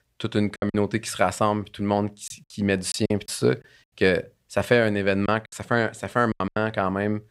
toute une communauté qui se rassemble, puis tout le monde qui, qui met du sien, puis tout ça, que ça fait un événement, ça fait un, ça fait un moment quand même,